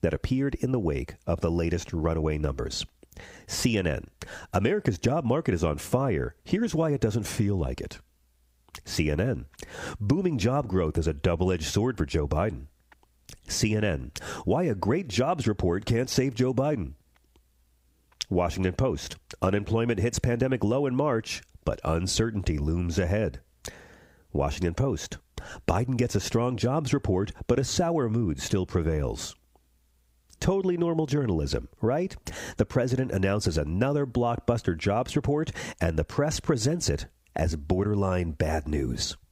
that appeared in the wake of the latest runaway numbers. CNN. America's job market is on fire. Here's why it doesn't feel like it. CNN, booming job growth is a double-edged sword for Joe Biden. CNN, why a great jobs report can't save Joe Biden. Washington Post, unemployment hits pandemic low in March, but uncertainty looms ahead. Washington Post, Biden gets a strong jobs report, but a sour mood still prevails. Totally normal journalism, right? The president announces another blockbuster jobs report, and the press presents it as borderline bad news